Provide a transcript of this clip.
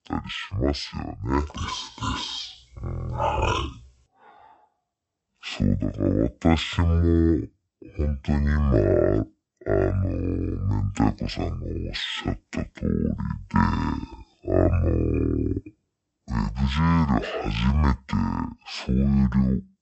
たりしますよね。ですです。はい。そう、だから私も本当に今、あの、明太子さんがおっしゃった通りで、あの、WebJL 初めてそういう